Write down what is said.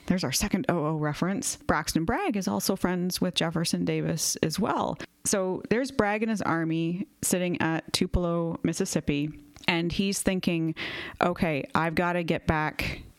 There's our second OO reference. Braxton Bragg is also friends with Jefferson Davis as well. So there's Bragg and his army sitting at Tupelo, Mississippi, and he's thinking, okay, I've got to get back